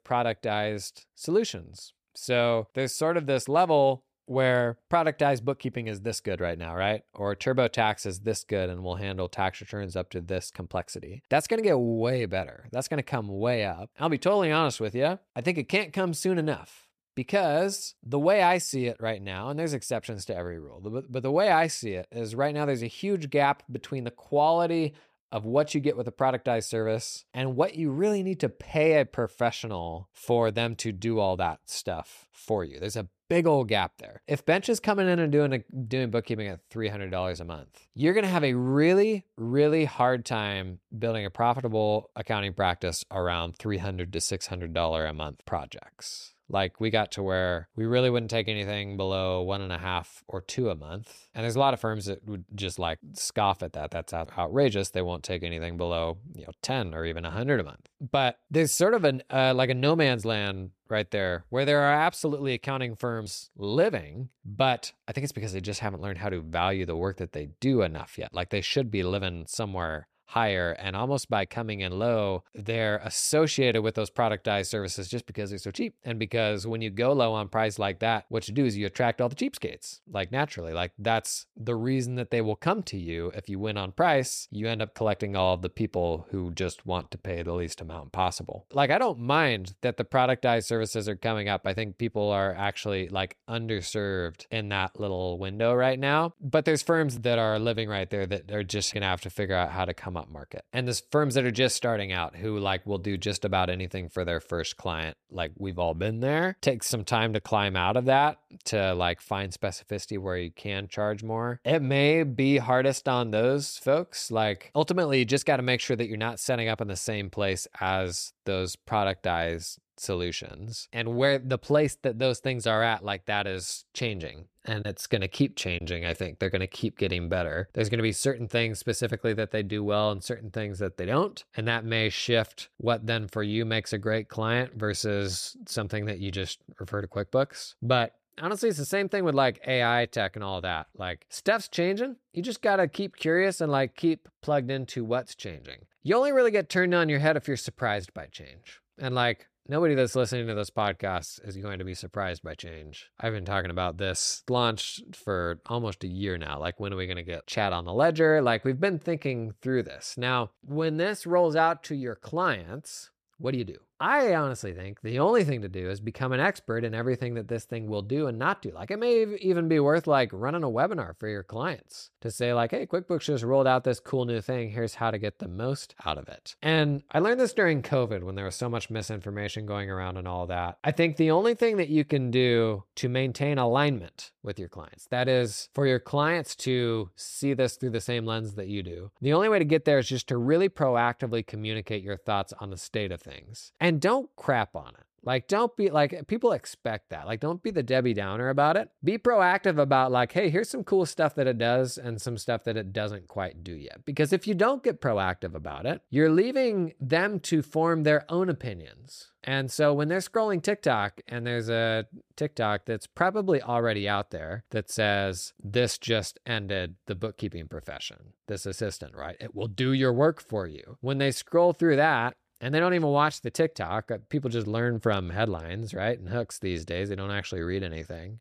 productized solutions. So, there's sort of this level where productized bookkeeping is this good right now, right? Or TurboTax is this good and will handle tax returns up to this complexity. That's going to get way better. That's going to come way up. I'll be totally honest with you. I think it can't come soon enough because the way I see it right now, and there's exceptions to every rule, but the way I see it is right now there's a huge gap between the quality of what you get with a productized service and what you really need to pay a professional for them to do all that stuff for you. There's a big old gap there. If bench is coming in and doing a, doing bookkeeping at $300 a month, you're going to have a really really hard time building a profitable accounting practice around $300 to $600 a month projects like we got to where we really wouldn't take anything below one and a half or two a month and there's a lot of firms that would just like scoff at that that's outrageous they won't take anything below you know 10 or even a hundred a month but there's sort of a uh, like a no man's land right there where there are absolutely accounting firms living but i think it's because they just haven't learned how to value the work that they do enough yet like they should be living somewhere Higher and almost by coming in low, they're associated with those productized services just because they're so cheap. And because when you go low on price like that, what you do is you attract all the cheapskates, like naturally. Like that's the reason that they will come to you if you win on price, you end up collecting all of the people who just want to pay the least amount possible. Like I don't mind that the productized services are coming up. I think people are actually like underserved in that little window right now. But there's firms that are living right there that are just gonna have to figure out how to come up market. And there's firms that are just starting out who like will do just about anything for their first client, like we've all been there. Takes some time to climb out of that to like find specificity where you can charge more. It may be hardest on those folks, like ultimately you just got to make sure that you're not setting up in the same place as those product guys solutions and where the place that those things are at like that is changing and it's going to keep changing i think they're going to keep getting better there's going to be certain things specifically that they do well and certain things that they don't and that may shift what then for you makes a great client versus something that you just refer to quickbooks but honestly it's the same thing with like ai tech and all that like stuff's changing you just got to keep curious and like keep plugged into what's changing you only really get turned on your head if you're surprised by change and like Nobody that's listening to this podcast is going to be surprised by change. I've been talking about this launch for almost a year now. Like, when are we going to get chat on the ledger? Like, we've been thinking through this. Now, when this rolls out to your clients, what do you do? I honestly think the only thing to do is become an expert in everything that this thing will do and not do. Like it may even be worth like running a webinar for your clients to say like hey QuickBooks just rolled out this cool new thing, here's how to get the most out of it. And I learned this during COVID when there was so much misinformation going around and all that. I think the only thing that you can do to maintain alignment with your clients that is for your clients to see this through the same lens that you do. The only way to get there is just to really proactively communicate your thoughts on the state of things. And don't crap on it. Like don't be like people expect that. Like don't be the Debbie downer about it. Be proactive about like hey, here's some cool stuff that it does and some stuff that it doesn't quite do yet. Because if you don't get proactive about it, you're leaving them to form their own opinions. And so when they're scrolling TikTok and there's a TikTok that's probably already out there that says this just ended the bookkeeping profession. This assistant, right? It will do your work for you. When they scroll through that and they don't even watch the TikTok. People just learn from headlines, right? And hooks these days. They don't actually read anything.